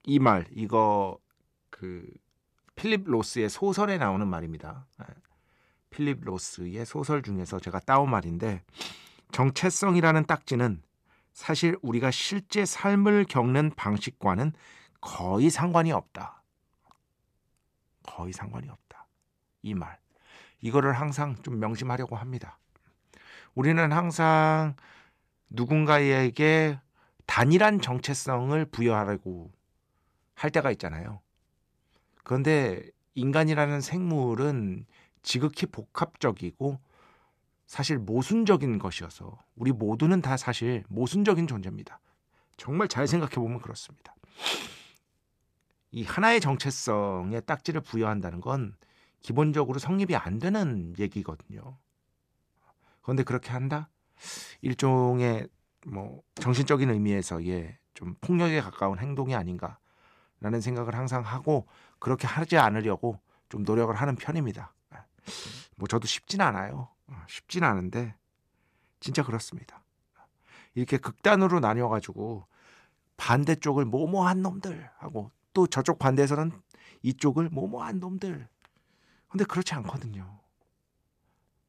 이 말, 이거 그 필립 로스의 소설에 나오는 말입니다. 필립 로스의 소설 중에서 제가 따온 말인데, 정체성이라는 딱지는 사실 우리가 실제 삶을 겪는 방식과는 거의 상관이 없다. 거의 상관이 없다. 이 말. 이거를 항상 좀 명심하려고 합니다. 우리는 항상 누군가에게 단일한 정체성을 부여하려고 할 때가 있잖아요. 그런데 인간이라는 생물은 지극히 복합적이고 사실 모순적인 것이어서 우리 모두는 다 사실 모순적인 존재입니다 정말 잘 생각해보면 그렇습니다 이 하나의 정체성에 딱지를 부여한다는 건 기본적으로 성립이 안 되는 얘기거든요 그런데 그렇게 한다 일종의 뭐 정신적인 의미에서의 예, 좀 폭력에 가까운 행동이 아닌가라는 생각을 항상 하고 그렇게 하지 않으려고 좀 노력을 하는 편입니다. 뭐 저도 쉽진 않아요. 쉽진 않은데 진짜 그렇습니다. 이렇게 극단으로 나뉘어 가지고 반대쪽을 모모한 놈들 하고 또 저쪽 반대에서는 이쪽을 모모한 놈들. 근데 그렇지 않거든요.